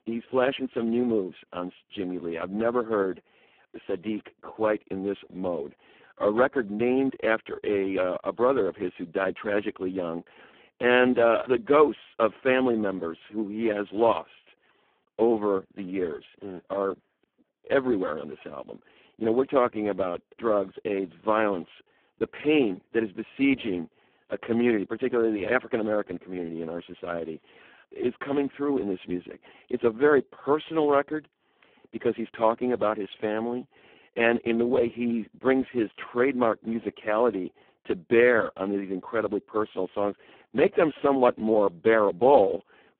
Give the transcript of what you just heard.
he's flashing some new moves on Jimmy Lee. I've never heard Sadiq quite in this mode. A record named after a uh, a brother of his who died tragically young, and uh, the ghosts of family members who he has lost over the years mm. are. Everywhere on this album. You know, we're talking about drugs, AIDS, violence, the pain that is besieging a community, particularly the African American community in our society, is coming through in this music. It's a very personal record because he's talking about his family and in the way he brings his trademark musicality to bear on these incredibly personal songs, make them somewhat more bearable